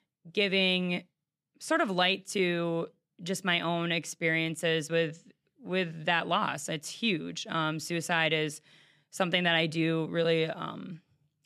giving sort of light to just my own experiences with with that loss it's huge um, suicide is something that i do really um,